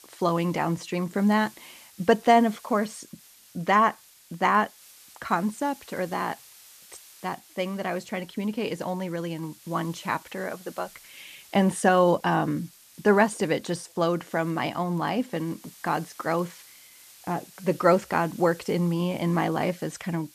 flowing downstream from that but then of course that that concept or that that thing that i was trying to communicate is only really in one chapter of the book and so um the rest of it just flowed from my own life and god's growth uh, the growth God worked in me in my life is kind of